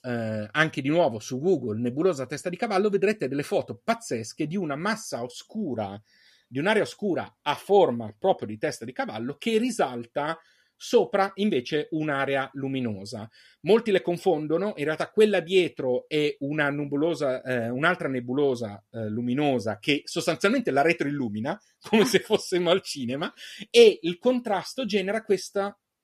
eh, anche di nuovo su Google nebulosa testa di cavallo, vedrete delle foto pazzesche di una massa oscura, di un'area oscura a forma proprio di testa di cavallo, che risalta sopra invece un'area luminosa. Molti le confondono, in realtà quella dietro è una nebulosa, eh, un'altra nebulosa eh, luminosa che sostanzialmente la retroillumina, come se fossimo al cinema, e il contrasto genera questa